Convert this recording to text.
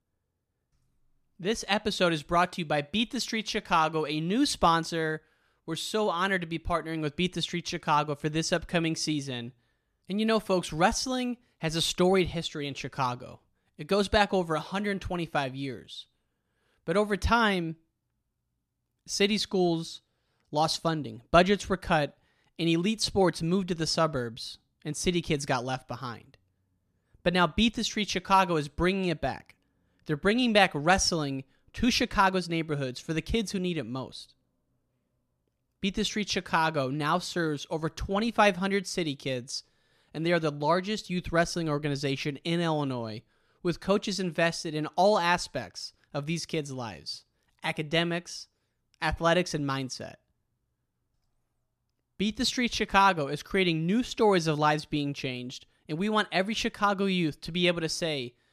This episode is brought to you by Beat the Street Chicago, a new sponsor. We're so honored to be partnering with Beat the Street Chicago for this upcoming season. And you know, folks, wrestling has a storied history in Chicago. It goes back over 125 years. But over time, city schools lost funding, budgets were cut, and elite sports moved to the suburbs, and city kids got left behind. But now Beat the Street Chicago is bringing it back. They're bringing back wrestling to Chicago's neighborhoods for the kids who need it most. Beat the Street Chicago now serves over 2,500 city kids, and they are the largest youth wrestling organization in Illinois with coaches invested in all aspects of these kids' lives academics, athletics, and mindset. Beat the Street Chicago is creating new stories of lives being changed, and we want every Chicago youth to be able to say